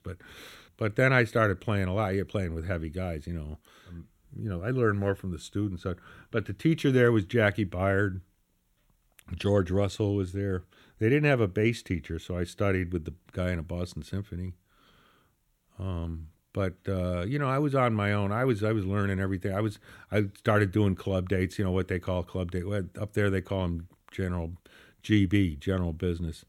but but then I started playing a lot you' playing with heavy guys, you know you know I learned more from the students but the teacher there was Jackie Byard, George Russell was there. They didn't have a bass teacher, so I studied with the guy in a Boston Symphony. Um, but uh, you know, I was on my own. I was I was learning everything. I was I started doing club dates. You know what they call club date? up there they call them general, GB general business.